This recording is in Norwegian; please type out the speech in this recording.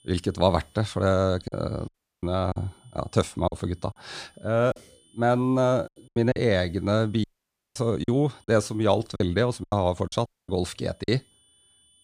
Hvilket var verdt det, for det, da kunne jeg ja, tøffe meg overfor gutta. Eh, men eh, mine egne biler altså, Jo, det som gjaldt veldig, og som jeg har fortsatt, Golf GTI.